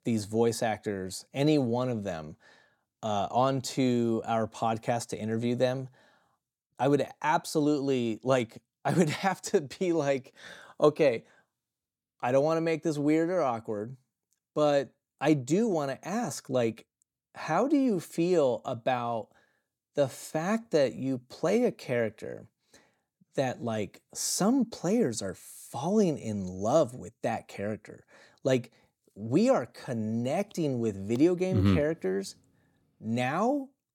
these voice actors, any one of them uh, onto our podcast to interview them, I would absolutely like I would have to be like, okay, I don't want to make this weird or awkward but I do want to ask like, how do you feel about the fact that you play a character that like some players are falling in love with that character? Like we are connecting with video game mm-hmm. characters now,